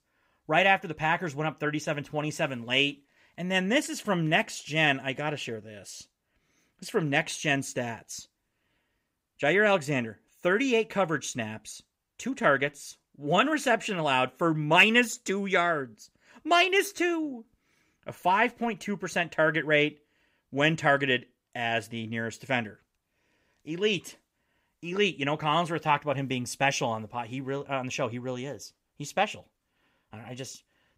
right after the Packers went up 37 27 late. And then this is from next gen. I got to share this. This is from next gen stats. Jair Alexander, 38 coverage snaps, two targets. One reception allowed for minus two yards. Minus two. A 5.2% target rate when targeted as the nearest defender. Elite. Elite. You know, Collinsworth talked about him being special on the pot. He really on the show. He really is. He's special. I, I just